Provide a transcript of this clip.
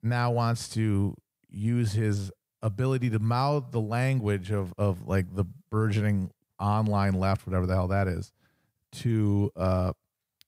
now wants to use his ability to mouth the language of, of like the burgeoning online left whatever the hell that is to uh,